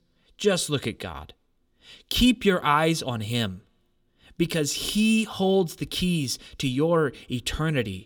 just look at God. Keep your eyes on Him because He holds the keys to your eternity.